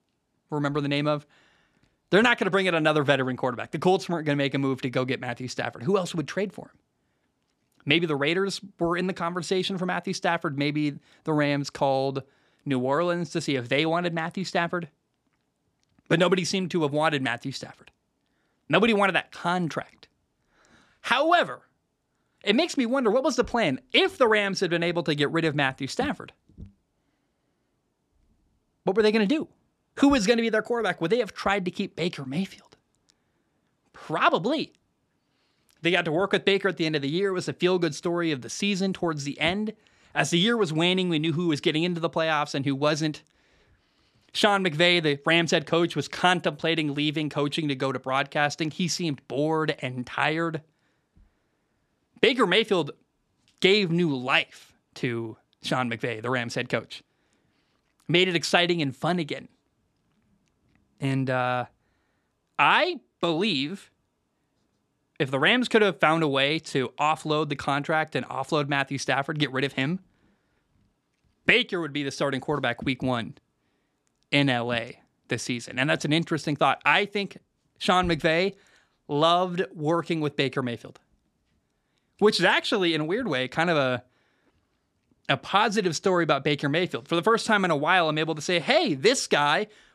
remember the name of. They're not going to bring in another veteran quarterback. The Colts weren't going to make a move to go get Matthew Stafford. Who else would trade for him? Maybe the Raiders were in the conversation for Matthew Stafford. Maybe the Rams called New Orleans to see if they wanted Matthew Stafford. But nobody seemed to have wanted Matthew Stafford. Nobody wanted that contract. However, it makes me wonder what was the plan? If the Rams had been able to get rid of Matthew Stafford, what were they going to do? Who was going to be their quarterback? Would they have tried to keep Baker Mayfield? Probably. They got to work with Baker at the end of the year. It was a feel good story of the season towards the end. As the year was waning, we knew who was getting into the playoffs and who wasn't. Sean McVay, the Rams head coach, was contemplating leaving coaching to go to broadcasting. He seemed bored and tired. Baker Mayfield gave new life to Sean McVay, the Rams head coach, made it exciting and fun again. And uh, I believe. If the Rams could have found a way to offload the contract and offload Matthew Stafford, get rid of him, Baker would be the starting quarterback week one in LA this season. And that's an interesting thought. I think Sean McVay loved working with Baker Mayfield, which is actually, in a weird way, kind of a, a positive story about Baker Mayfield. For the first time in a while, I'm able to say, hey, this guy